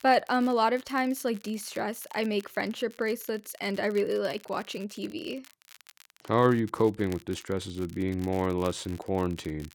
But um, a lot of times like de stress, I make friendship bracelets, and I really like watching TV. How are you coping with the stresses of being more or less in quarantine?